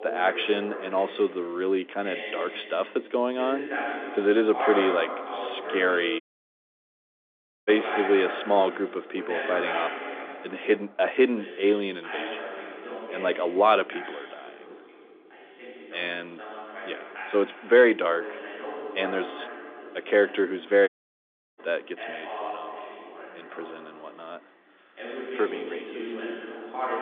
the action and also the really kind of dark stuff that's going on because it is a pretty like scary basically a small group of people fighting off a hidden a hidden alien invasion and like a lot of people are dying. And yeah, so it's very dark and there's a character who's very that gets made fun of in prison and whatnot. For being racist?